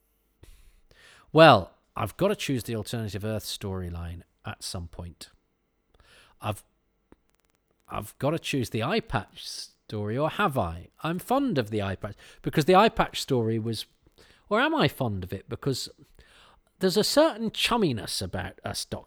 well i've got to choose the alternative earth storyline at some point i've i've got to choose the eyepatch story or have i i'm fond of the eyepatch because the eyepatch story was or am I fond of it because there's a certain chumminess about us